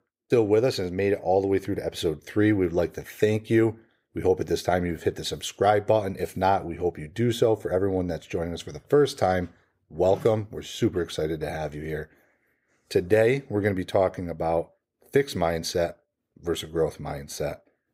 still with us and has made it all the way through to episode three we'd like to thank you we hope at this time you've hit the subscribe button if not we hope you do so for everyone that's joining us for the first time welcome we're super excited to have you here today we're going to be talking about fixed mindset versus growth mindset